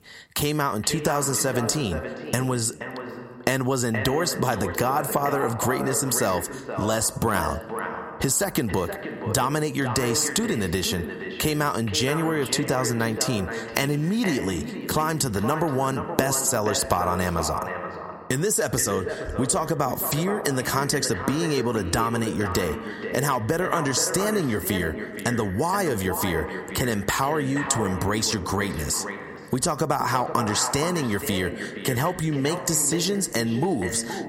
came out in 2017 and was and was endorsed by the godfather of greatness himself, Les Brown. His second book, Dominate Your Day Student Edition, came out in January of 2019 and immediately climbed to the number one bestseller spot on Amazon. In this episode, we talk about fear in the context of being able to dominate your day and how better understanding your fear and the why of your fear can empower you to embrace your greatness. We talk about how understanding your fear can help you make decisions and moves